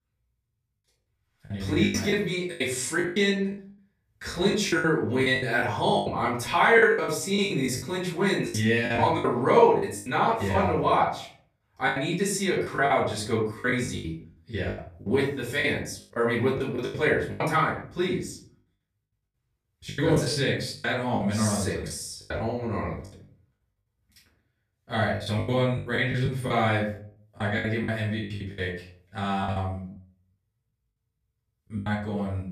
please give me a freaking clincher win at home i'm tired of seeing these clinch wins yeah. on the road it's not fun yeah. to watch i need to see a crowd just go crazy yeah with the fans or i mean with the with the players one time please so you're going That's six it. at home in arlington six at home in arlington all right so i'm going rangers in five i gotta get my mvp pick um i'm not going